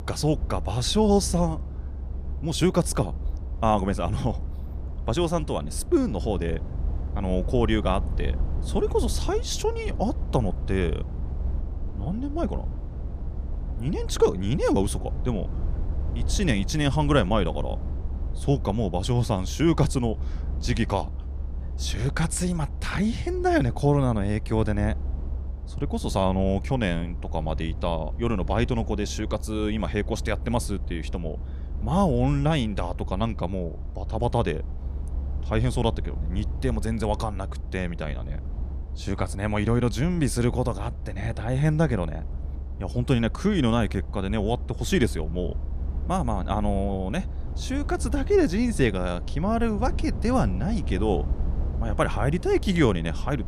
かそっか芭蕉さんもう就活かあーごめんなさいあの芭蕉さんとはねスプーンの方であの交流があってそれこそ最初に会ったのって何年前かな2年近い2年は嘘かでも1年1年半ぐらい前だからそうかもう場所さん就活の時期か就活今大変だよねコロナの影響でねそれこそさあのー、去年とかまでいた夜のバイトの子で就活今並行してやってますっていう人もまあオンラインだとかなんかもうバタバタで大変そうだったけどね日程も全然わかんなくってみたいなね就活ねもういろいろ準備することがあってね大変だけどねいや本当にね悔いのない結果でね終わってほしいですよもうまあまああのー、ね就活だけで人生が決まるわけではないけど、まあ、やっぱり入りたい企業にね入る